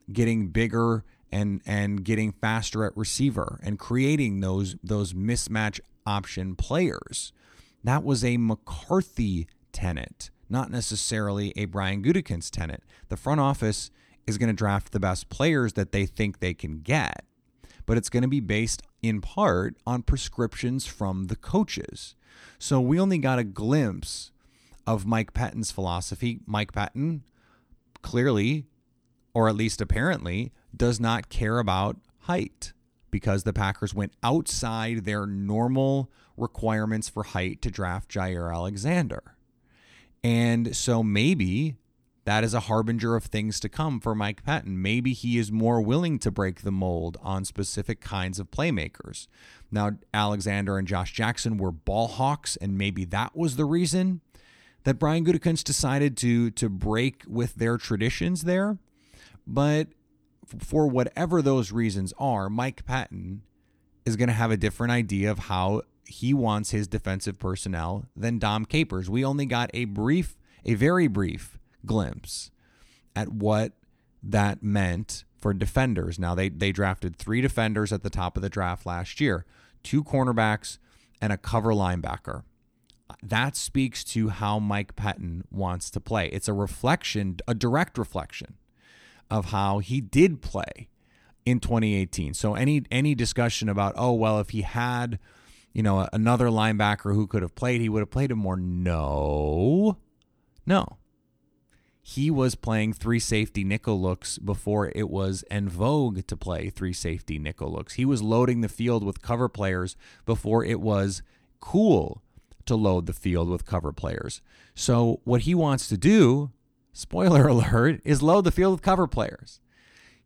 getting bigger and, and getting faster at receiver and creating those those mismatch option players. That was a McCarthy tenant, not necessarily a Brian Gudekins tenant. The front office is going to draft the best players that they think they can get, but it's going to be based in part on prescriptions from the coaches. So we only got a glimpse of Mike Patton's philosophy. Mike Patton clearly or at least apparently does not care about height because the Packers went outside their normal requirements for height to draft Jair Alexander. And so maybe that is a harbinger of things to come for Mike Patton. Maybe he is more willing to break the mold on specific kinds of playmakers. Now, Alexander and Josh Jackson were ball hawks, and maybe that was the reason that Brian Gutekunst decided to, to break with their traditions there. But... For whatever those reasons are, Mike Patton is going to have a different idea of how he wants his defensive personnel than Dom Capers. We only got a brief, a very brief glimpse at what that meant for defenders. Now, they, they drafted three defenders at the top of the draft last year two cornerbacks and a cover linebacker. That speaks to how Mike Patton wants to play. It's a reflection, a direct reflection. Of how he did play in 2018. So any any discussion about, oh, well, if he had, you know, another linebacker who could have played, he would have played him more. No. No. He was playing three safety nickel looks before it was en vogue to play three safety nickel looks. He was loading the field with cover players before it was cool to load the field with cover players. So what he wants to do. Spoiler alert is low the field of cover players.